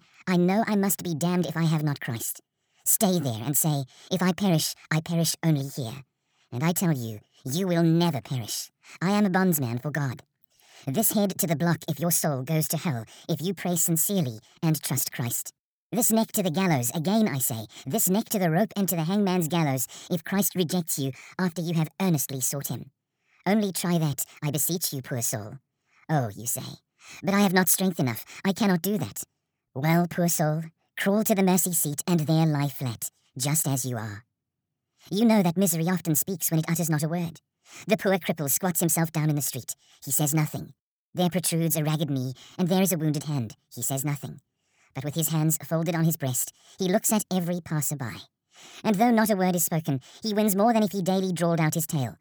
I know I must be damned if I have not Christ. Stay there and say, If I perish, I perish only here. And I tell you, you will never perish. I am a bondsman for God. This head to the block if your soul goes to hell, if you pray sincerely and trust Christ. This neck to the gallows, again I say, this neck to the rope and to the hangman's gallows, if Christ rejects you after you have earnestly sought him. Only try that, I beseech you, poor soul. Oh, you say, but I have not strength enough, I cannot do that. Well, poor soul, crawl to the mercy seat and there lie flat, just as you are. You know that misery often speaks when it utters not a word. The poor cripple squats himself down in the street. He says nothing. There protrudes a ragged knee and there is a wounded hand. He says nothing. But with his hands folded on his breast, he looks at every passer-by. And though not a word is spoken, he wins more than if he daily drawled out his tale,